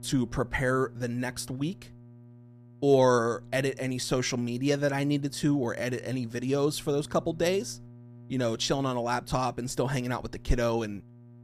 to prepare the next week, or edit any social media that I needed to, or edit any videos for those couple days. You know, chilling on a laptop and still hanging out with the kiddo and